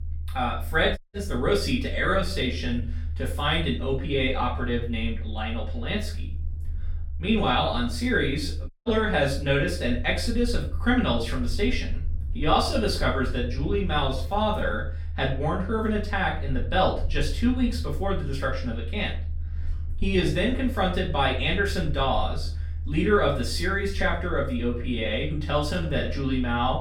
Uh, Fred sends the Rossi to Aero Station to find an OPA operative named Lionel Polanski. Meanwhile, on Ceres, Miller has noticed an exodus of criminals from the station. He also discovers that Julie Mao's father had warned her of an attack in the Belt just two weeks before the destruction of the cant. He is then confronted by Anderson Dawes, leader of the Ceres chapter of the OPA, who tells him that Julie Mao